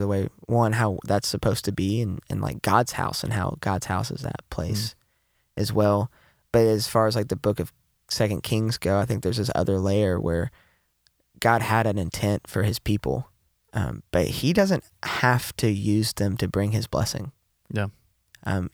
the way one, how that's supposed to be and like God's house and how God's house is that place mm. as well. But as far as like the book of Second Kings go, I think there's this other layer where God had an intent for his people. Um, but he doesn't have to use them to bring his blessing. Yeah. Um